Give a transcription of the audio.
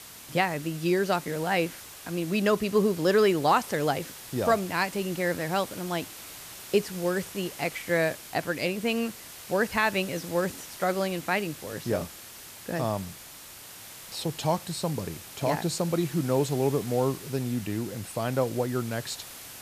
yeah, the years off your life. I mean, we know people who've literally lost their life yeah. from not taking care of their health. And I'm like, it's worth the extra effort. Anything worth having is worth struggling and fighting for. So, yeah, good. Um, so talk to somebody. Talk yeah. to somebody who knows a little bit more than you do, and find out what your next